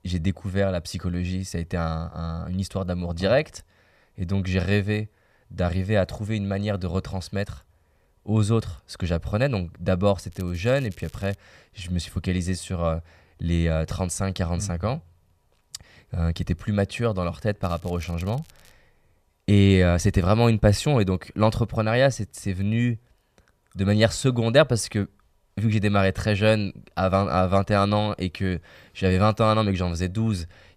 j'ai découvert la psychologie, ça a été un, un, une histoire d'amour direct. Et donc, j'ai rêvé... D'arriver à trouver une manière de retransmettre aux autres ce que j'apprenais. Donc, d'abord, c'était aux jeunes, et puis après, je me suis focalisé sur euh, les euh, 35-45 mmh. ans, euh, qui étaient plus matures dans leur tête par rapport au changement. Et euh, c'était vraiment une passion. Et donc, l'entrepreneuriat, c'est, c'est venu de manière secondaire, parce que vu que j'ai démarré très jeune, à, 20, à 21 ans, et que j'avais 21 ans, mais que j'en faisais 12,